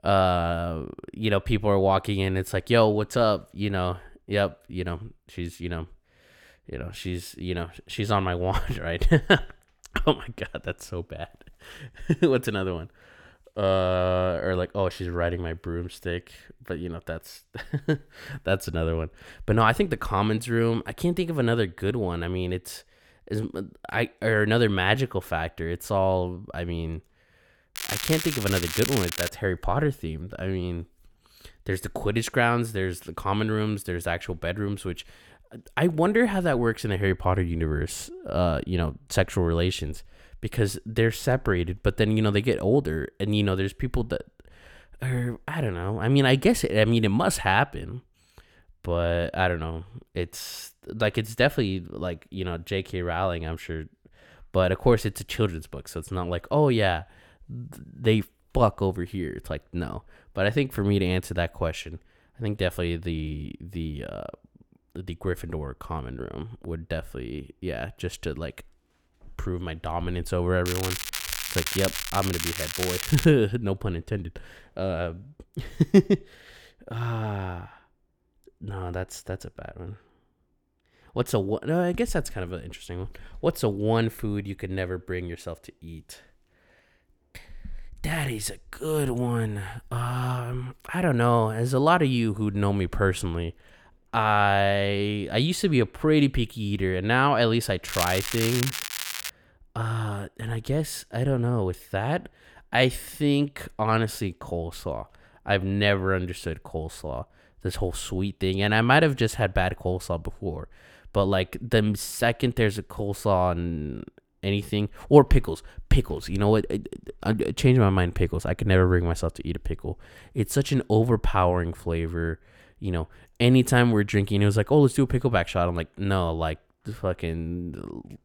Uh, you know, people are walking in. It's like, yo, what's up? You know, yep. You know, she's, you know, you know, she's, you know, she's on my wand, right? oh my god, that's so bad. what's another one? Uh, or like, oh, she's riding my broomstick. But you know, that's that's another one. But no, I think the commons room. I can't think of another good one. I mean, it's, it's I or another magical factor. It's all. I mean. I can't think of another good one that's Harry Potter themed. I mean, there's the Quidditch grounds, there's the common rooms, there's the actual bedrooms which I wonder how that works in the Harry Potter universe, uh, you know, sexual relations because they're separated, but then you know they get older and you know there's people that are I don't know. I mean, I guess it I mean it must happen, but I don't know. It's like it's definitely like, you know, J.K. Rowling, I'm sure, but of course it's a children's book, so it's not like, oh yeah, they fuck over here it's like no but i think for me to answer that question i think definitely the the uh the gryffindor common room would definitely yeah just to like prove my dominance over everyone it's like yep i'm going to be head boy no pun intended uh ah no that's that's a bad one what's a no uh, i guess that's kind of an interesting one what's a one food you could never bring yourself to eat Daddy's a good one. Um, I don't know. As a lot of you who know me personally, I I used to be a pretty picky eater, and now at least I try things. Uh, And I guess, I don't know, with that, I think, honestly, coleslaw. I've never understood coleslaw. This whole sweet thing. And I might have just had bad coleslaw before. But, like, the second there's a coleslaw on. Anything or pickles, pickles, you know what? I changed my mind. Pickles, I could never bring myself to eat a pickle. It's such an overpowering flavor. You know, anytime we're drinking, it was like, Oh, let's do a pickle back shot. I'm like, No, like, fucking